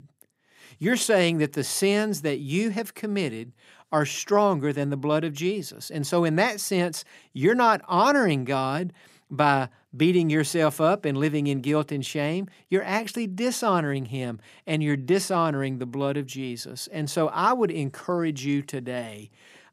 you're saying that the sins that you have committed are stronger than the blood of Jesus. And so, in that sense, you're not honoring God by beating yourself up and living in guilt and shame. You're actually dishonoring Him and you're dishonoring the blood of Jesus. And so, I would encourage you today.